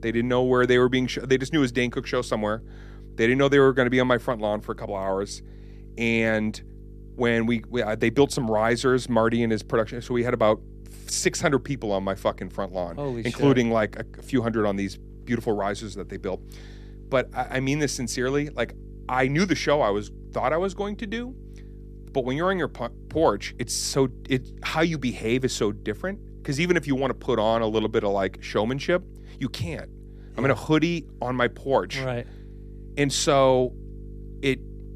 They didn't know where they were being. Show- they just knew it was Dane Cook show somewhere. They didn't know they were going to be on my front lawn for a couple hours, and. When we we, uh, they built some risers, Marty and his production, so we had about six hundred people on my fucking front lawn, including like a a few hundred on these beautiful risers that they built. But I I mean this sincerely. Like I knew the show I was thought I was going to do, but when you're on your porch, it's so it how you behave is so different. Because even if you want to put on a little bit of like showmanship, you can't. I'm in a hoodie on my porch, right? And so.